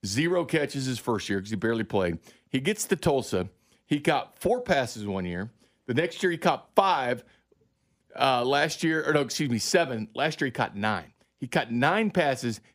zero catches his first year because he barely played. He gets to Tulsa. He caught four passes one year. The next year he caught five. Uh, last year, or no, excuse me, seven. Last year he caught nine. He caught nine passes.